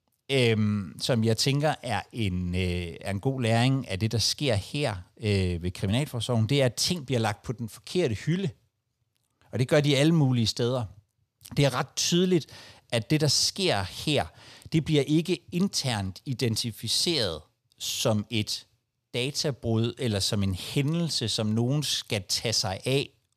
øhm, som jeg tænker er en øh, er en god læring af det, der sker her øh, ved kriminalforsorgen, det er, at ting bliver lagt på den forkerte hylde, og det gør de alle mulige steder. Det er ret tydeligt, at det, der sker her, det bliver ikke internt identificeret som et databrud, eller som en hændelse, som nogen skal tage sig af